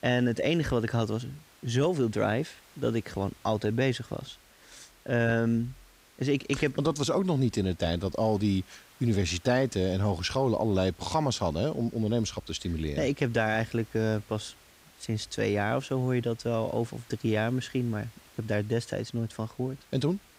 En het enige wat ik had was zoveel drive dat ik gewoon altijd bezig was. Um, dus ik, ik heb... Want dat was ook nog niet in de tijd dat al die universiteiten en hogescholen allerlei programma's hadden. om ondernemerschap te stimuleren. Nee, ik heb daar eigenlijk uh, pas sinds twee jaar of zo hoor je dat wel. over of drie jaar misschien, maar ik heb daar destijds nooit van gehoord. En toen?